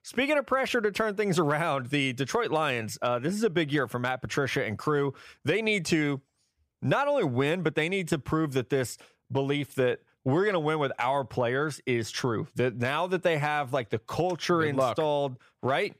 Speaking of pressure to turn things around, the Detroit Lions, uh, this is a big year for Matt, Patricia, and crew. They need to. Not only win, but they need to prove that this belief that we're going to win with our players is true. That now that they have like the culture Good installed, luck. right?